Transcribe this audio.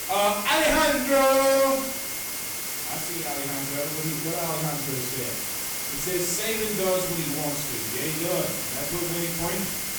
uh, alejandro i see alejandro what he, what alejandro said he says saban does when he wants to yeah he does and that's what winning brings you